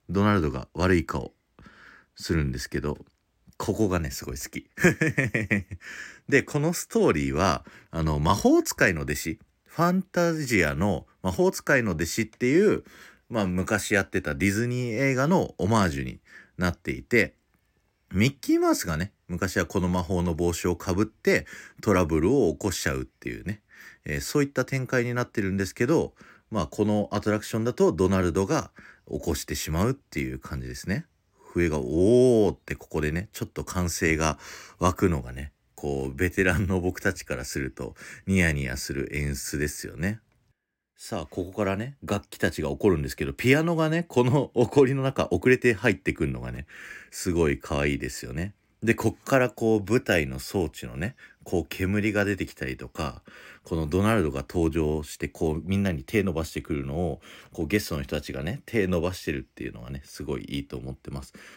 ドナルドが悪い顔するんですけど、ここがね、すごい好き。で、このストーリーは、あの、魔法使いの弟子、ファンタジアの魔法使いの弟子っていう、まあ、昔やってたディズニー映画のオマージュになっていて、ミッキーマウスがね、昔はこの魔法の帽子をかぶってトラブルを起こしちゃうっていうね、えー、そういった展開になってるんですけど、まあこのアトラクションだとドナルドが起こしてしまうっていう感じですね。笛がおおってここでねちょっと歓声が湧くのがねこうベテランの僕たちからするとニヤニヤする演出ですよね。さあここからね楽器たちが起こるんですけどピアノがねこの起こりの中遅れて入ってくるのがねすごい可愛いいですよね。でこっからこう舞台の装置のねこう煙が出てきたりとかこのドナルドが登場してこうみんなに手伸ばしてくるのをこうゲストの人たちがね手伸ばしてるっていうのはねすごいいいと思ってます